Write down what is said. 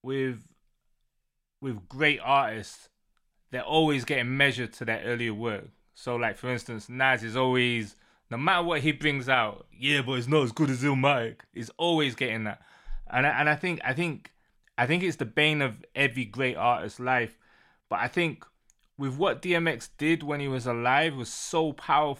with with great artists, they're always getting measured to their earlier work. So like, for instance, Nas is always, no matter what he brings out, yeah, but it's not as good as your Mike. He's always getting that. And I, and I think, I think I think it's the bane of every great artist's life. But I think with what DMX did when he was alive, was so